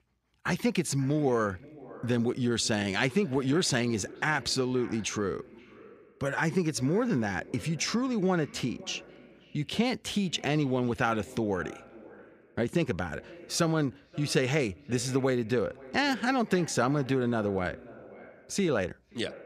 I think it's more than what you're saying. I think what you're saying is absolutely true, but I think it's more than that. If you truly want to teach, you can't teach anyone without authority. Right, think about it. Someone you say, "Hey, this is the way to do it." Eh, I don't think so. I'm going to do it another way. See you later. Yeah.